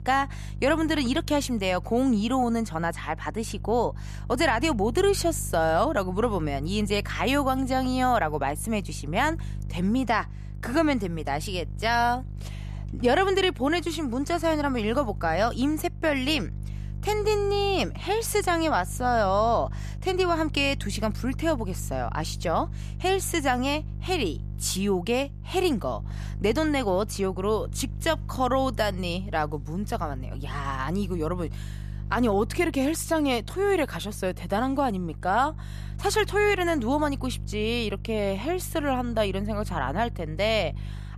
여러분들은 이렇게 하시면 돼요 02로 오는 전화 잘 받으시고 어제 라디오 뭐 들으셨어요?라고 물어보면 이 인제 가요광장이요라고 말씀해주시면 됩니다. 그거면 됩니다 아시겠죠 여러분들이 보내주신 문자사연을 한번 읽어볼까요 임샛별님 텐디님 헬스장에 왔어요 텐디와 함께 2시간 불태워보겠어요 아시죠 헬스장에 해리 지옥의 해린거 내돈내고 지옥으로 직접 걸어오다니 라고 문자가 왔네요 야 아니 이거 여러분 아니, 어떻게 이렇게 헬스장에 토요일에 가셨어요? 대단한 거 아닙니까? 사실 토요일에는 누워만 있고 싶지, 이렇게 헬스를 한다, 이런 생각 잘안할 텐데,